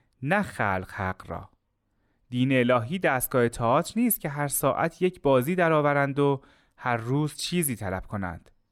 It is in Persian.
نه خلق حق را دین الهی دستگاه تئاتر نیست که هر ساعت یک بازی درآورند و هر روز چیزی طلب کنند